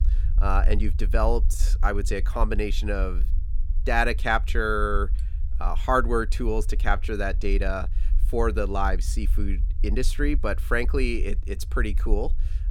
and you've developed I would say a combination of data capture uh, hardware tools to capture that data for the live seafood industry. But frankly, it, it's pretty cool, uh,